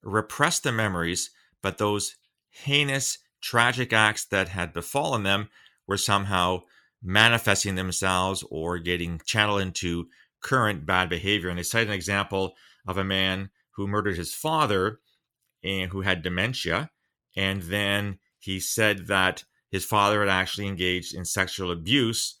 repressed the memories but those heinous tragic acts that had befallen them were somehow manifesting themselves or getting channeled into current bad behavior. And they cite an example of a man who murdered his father and who had dementia. And then he said that his father had actually engaged in sexual abuse